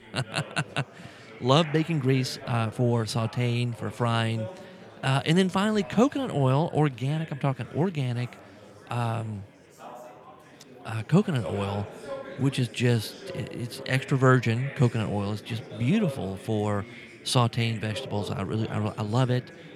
bacon grease uh, for sauteing, for frying. Uh, and then finally, coconut oil, organic. I'm talking organic um, uh, coconut oil, which is just it, it's extra virgin coconut oil. It's just beautiful for sautéing vegetables. I really, I, I love it.